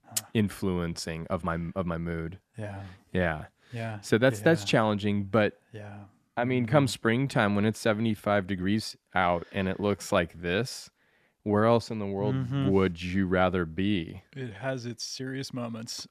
influencing of my of my mood. Yeah. Yeah. Yeah. So that's yeah. that's challenging, but yeah. I mean, come springtime when it's 75 degrees out and it looks like this, where else in the world mm-hmm. would you rather be? It has its serious moments.